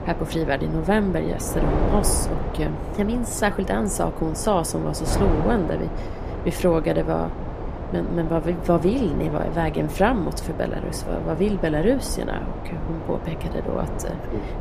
Här på frivärd i november gästade hon oss och eh, jag minns särskilt en sak hon sa som var så slående. Vi, vi frågade vad, men, men vad, vad vill ni? Vad är vägen framåt för Belarus? Vad, vad vill belarusierna? Och hon påpekade då att